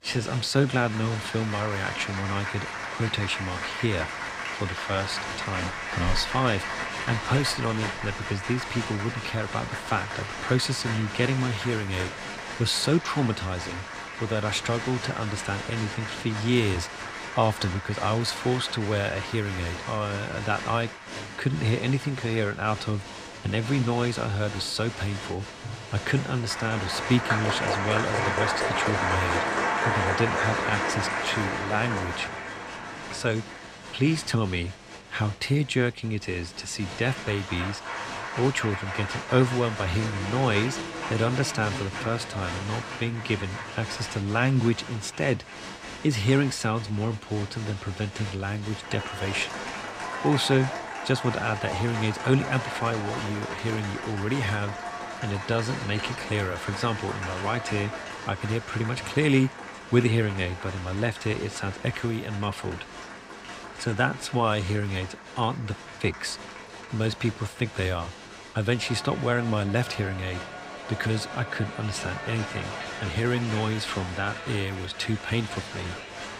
she says, I'm so glad no one filmed my reaction when I could quotation mark here for the first time when I was five. And posted on the internet because these people wouldn't care about the fact that the process of me getting my hearing aid was so traumatizing or that I struggled to understand anything for years after because I was forced to wear a hearing aid uh, that I couldn't hear anything coherent out of, and every noise I heard was so painful. I couldn't understand or speak English as well as the rest of the children my age because I didn't have access to language. So please tell me. How tear jerking it is to see deaf babies or children getting overwhelmed by hearing a noise they'd understand for the first time and not being given access to language instead. Is hearing sounds more important than preventing language deprivation? Also, just want to add that hearing aids only amplify what you're hearing you already have and it doesn't make it clearer. For example, in my right ear, I can hear pretty much clearly with a hearing aid, but in my left ear, it sounds echoey and muffled. So that's why hearing aids aren't the fix. Most people think they are. I eventually stopped wearing my left hearing aid because I couldn't understand anything. And hearing noise from that ear was too painful for me.